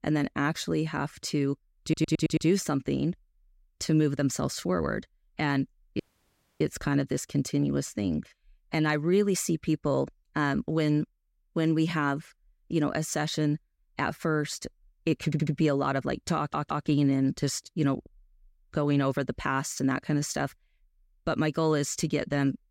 and then actually have to do something to move themselves forward and it's kind of this continuous thing and I really see people um, when when we have you know a session. At first, it could be a lot of like talking and just you know going over the past and that kind of stuff. But my goal is to get them